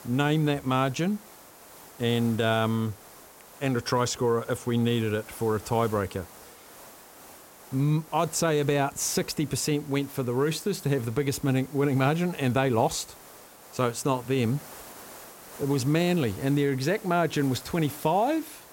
Name that margin and um, and a try scorer if we needed it for a tiebreaker. I'd say about sixty percent went for the Roosters to have the biggest winning margin, and they lost so it's not them it was manly and their exact margin was 25